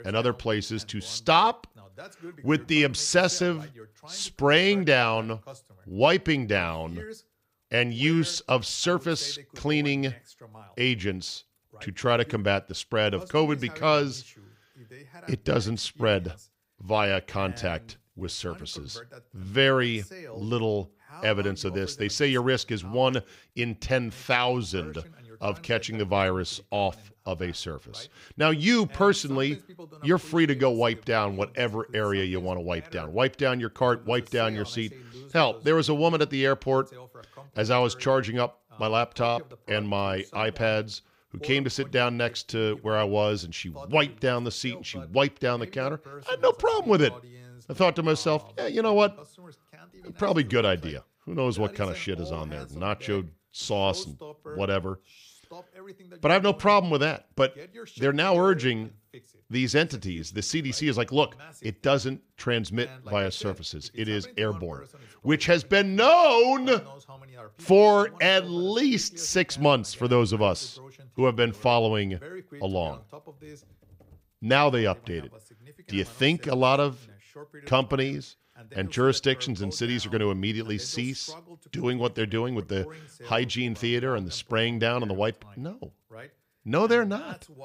and other places to stop with the obsessive spraying down, wiping down, and use of surface cleaning agents to try to combat the spread of COVID because it doesn't spread via contact with surfaces. Very little evidence of this. They say your risk is one in 10,000 of catching the virus off of a surface. Now, you personally, you're free to go wipe down whatever area you want to wipe down. Wipe down your cart, wipe down your seat. Hell, there was a woman at the airport as I was charging up my laptop and my iPads who came to sit down next to where I was and she wiped down the seat and she wiped down the counter. I had no problem with it. I thought to myself, yeah, you know what? probably good idea. Who knows what kind of shit is on there? Nacho sauce and whatever. But I have no problem with that. But they're now urging these entities, the CDC is like, "Look, it doesn't transmit via surfaces. It is airborne," which has been known for at least 6 months for those of us who have been following along. Now they updated. Do you think a lot of companies and jurisdictions and cities are going to immediately cease doing what they're doing with the hygiene theater and the spraying down and the wipe. No, no, they're not.